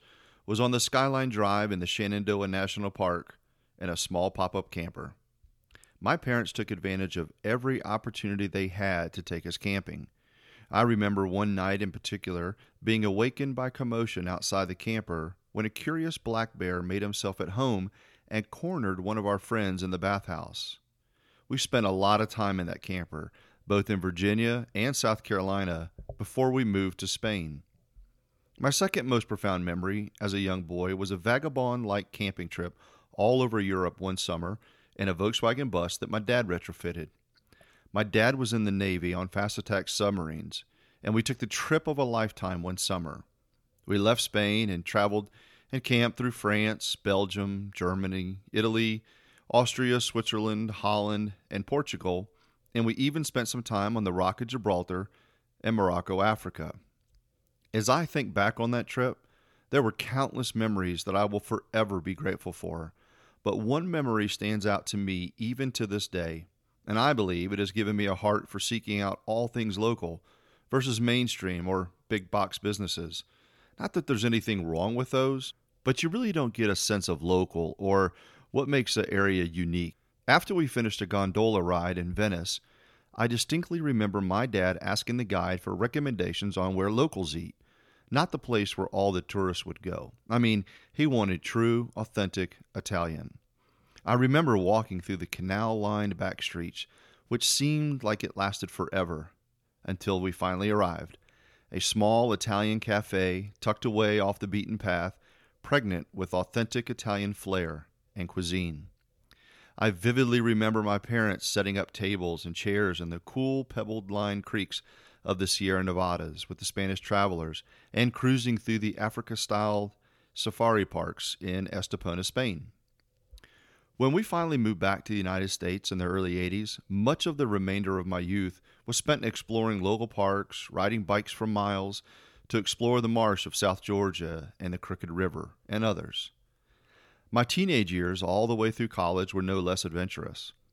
Was on the Skyline Drive in the Shenandoah National Park in a small pop up camper. My parents took advantage of every opportunity they had to take us camping. I remember one night in particular being awakened by commotion outside the camper when a curious black bear made himself at home and cornered one of our friends in the bathhouse. We spent a lot of time in that camper, both in Virginia and South Carolina, before we moved to Spain. My second most profound memory as a young boy was a vagabond-like camping trip all over Europe one summer in a Volkswagen bus that my dad retrofitted. My dad was in the Navy on fast attack submarines, and we took the trip of a lifetime one summer. We left Spain and traveled and camped through France, Belgium, Germany, Italy, Austria, Switzerland, Holland, and Portugal, and we even spent some time on the Rock of Gibraltar and Morocco, Africa. As I think back on that trip, there were countless memories that I will forever be grateful for, but one memory stands out to me even to this day, and I believe it has given me a heart for seeking out all things local versus mainstream or big box businesses. Not that there's anything wrong with those, but you really don't get a sense of local or what makes the area unique. After we finished a gondola ride in Venice, I distinctly remember my dad asking the guide for recommendations on where locals eat. Not the place where all the tourists would go. I mean, he wanted true, authentic Italian. I remember walking through the canal lined back streets, which seemed like it lasted forever, until we finally arrived a small Italian cafe tucked away off the beaten path, pregnant with authentic Italian flair and cuisine. I vividly remember my parents setting up tables and chairs in the cool pebbled lined creeks of the Sierra Nevadas with the Spanish travelers and cruising through the Africa style safari parks in Estepona, Spain. When we finally moved back to the United States in the early 80s, much of the remainder of my youth was spent exploring local parks, riding bikes for miles to explore the marsh of South Georgia and the Crooked River and others. My teenage years all the way through college were no less adventurous.